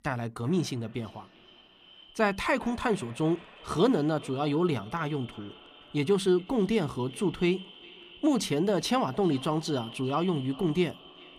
带来革命性的变化。在太空探索中，核能呢主要有两大用途，也就是供电和助推。目前的千瓦动力装置啊主要用于供电